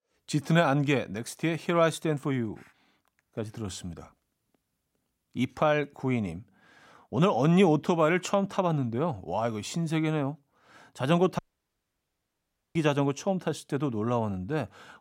지튼의 안개 넥스트의 Here I Stand For You까지 들었습니다. 2892님 오늘 언니 오토바이를 처음 타봤는데요. 와 이거 신세계네요. 자전거 타기가 전기 자전거 처음 탔을 때도 놀라웠는데